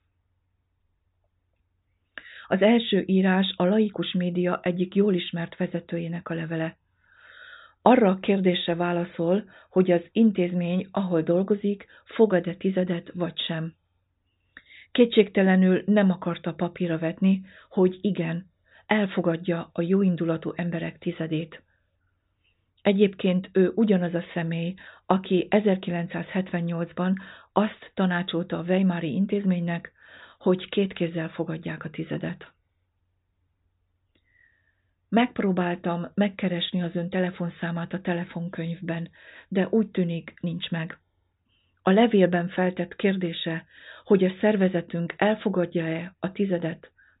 Az első írás a Laikus Média egyik jól ismert vezetőjének a levele. Arra a kérdésre válaszol, hogy az intézmény, ahol dolgozik, fogad-e tizedet vagy sem. Kétségtelenül nem akarta papíra vetni, hogy igen, elfogadja a jóindulatú emberek tizedét. Egyébként ő ugyanaz a személy, aki 1978-ban azt tanácsolta a Weimári intézménynek, hogy két kézzel fogadják a tizedet. Megpróbáltam megkeresni az ön telefonszámát a telefonkönyvben, de úgy tűnik nincs meg. A levélben feltett kérdése, hogy a szervezetünk elfogadja-e a tizedet,